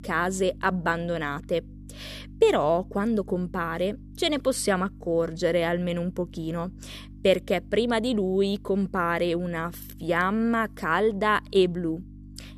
case abbandonate. Però, quando compare, ce ne possiamo accorgere almeno un pochino, perché prima di lui compare una fiamma calda e blu